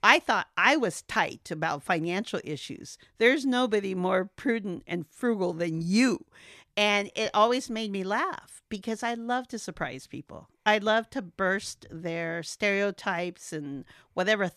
I thought I was tight about financial issues. There's nobody more prudent and frugal than you. And it always made me laugh. Because I love to surprise people. I love to burst their stereotypes and whatever